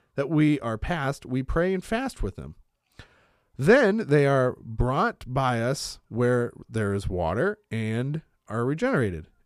that we are past, we pray and fast with them then they are brought by us where there is water and are regenerated